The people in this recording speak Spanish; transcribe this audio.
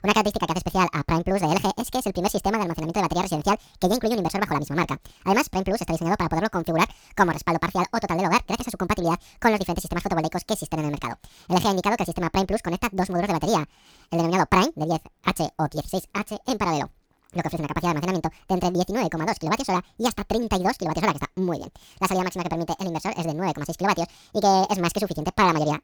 Una característica que hace especial a Prime Plus de LG es que es el primer sistema de almacenamiento de batería residencial que ya incluye un inversor bajo la misma marca. Además, Prime Plus está diseñado para poderlo configurar como respaldo parcial o total del hogar, gracias a su compatibilidad con los diferentes sistemas fotovoltaicos que existen en el mercado. El eje ha indicado que el sistema Prime Plus conecta dos módulos de batería, el denominado Prime de 10H o 16H en paralelo. Lo que ofrece una capacidad de almacenamiento de entre 19,2 kWh y hasta 32 kWh, que está muy bien. La salida máxima que permite el inversor es de 9,6 kW y que es más que suficiente para la mayoría